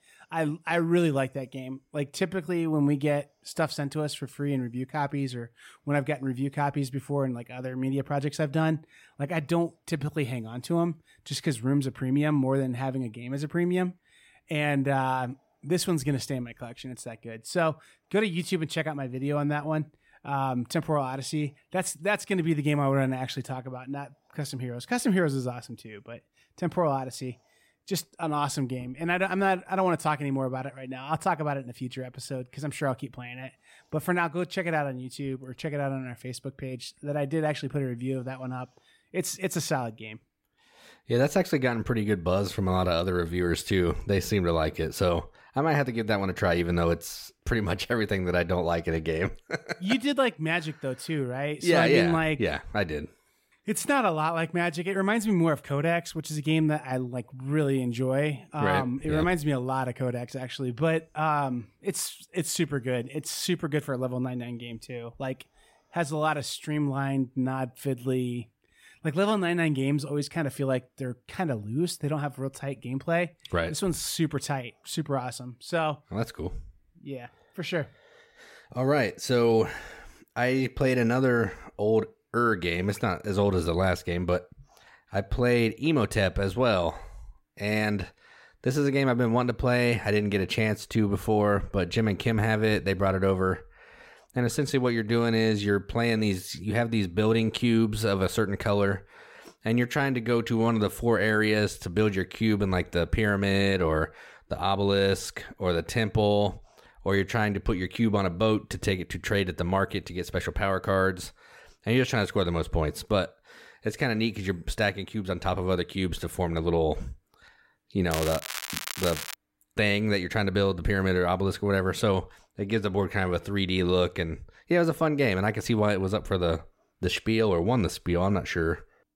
I, I really like that game like typically when we get stuff sent to us for free and review copies or when i've gotten review copies before and like other media projects i've done like i don't typically hang on to them just because room's a premium more than having a game as a premium and uh, this one's going to stay in my collection. It's that good. So go to YouTube and check out my video on that one. Um, Temporal Odyssey. That's, that's going to be the game I want to actually talk about, not Custom Heroes. Custom Heroes is awesome too, but Temporal Odyssey, just an awesome game. And I I'm not, I don't want to talk any anymore about it right now. I'll talk about it in a future episode because I'm sure I'll keep playing it. But for now, go check it out on YouTube or check it out on our Facebook page that I did actually put a review of that one up. It's, it's a solid game. Yeah, that's actually gotten pretty good buzz from a lot of other reviewers too. They seem to like it, so I might have to give that one a try. Even though it's pretty much everything that I don't like in a game, you did like Magic though too, right? So yeah, I yeah. Mean, like, yeah, I did. It's not a lot like Magic. It reminds me more of Codex, which is a game that I like really enjoy. Um, right. It yeah. reminds me a lot of Codex actually, but um, it's it's super good. It's super good for a level nine game too. Like, has a lot of streamlined, not fiddly. Like level ninety nine games always kind of feel like they're kind of loose. They don't have real tight gameplay. Right. This one's super tight, super awesome. So well, that's cool. Yeah, for sure. All right. So I played another old er game. It's not as old as the last game, but I played emotep as well. And this is a game I've been wanting to play. I didn't get a chance to before, but Jim and Kim have it. They brought it over. And essentially, what you're doing is you're playing these, you have these building cubes of a certain color, and you're trying to go to one of the four areas to build your cube in, like, the pyramid or the obelisk or the temple, or you're trying to put your cube on a boat to take it to trade at the market to get special power cards. And you're just trying to score the most points, but it's kind of neat because you're stacking cubes on top of other cubes to form a little, you know, the, the, thing that you're trying to build the pyramid or obelisk or whatever so it gives the board kind of a 3D look and yeah it was a fun game and i can see why it was up for the the spiel or won the spiel i'm not sure